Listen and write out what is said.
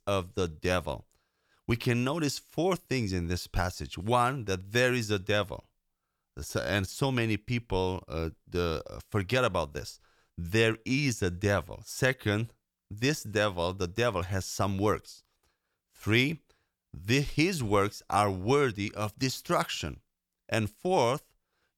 of the devil. We can notice four things in this passage. One, that there is a devil. And so many people uh, forget about this. There is a devil. Second, this devil, the devil, has some works. Three, the, his works are worthy of destruction. And fourth,